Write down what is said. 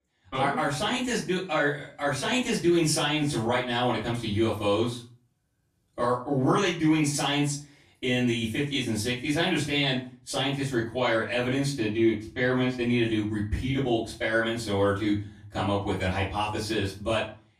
are, are scientists do are are scientists doing science right now when it comes to UFOs, or, or were they doing science in the fifties and sixties? I understand scientists require evidence to do experiments. They need to do repeatable experiments in order to come up with a hypothesis. But